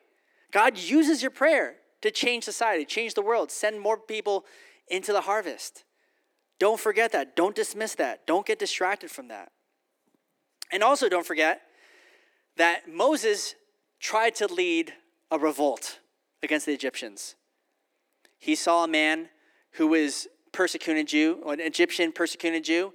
God uses your prayer to change society, change the world, send more people into the harvest. Don't forget that. Don't dismiss that. Don't get distracted from that. And also, don't forget that Moses tried to lead a revolt against the Egyptians. He saw a man who was persecuted Jew, an Egyptian persecuted Jew.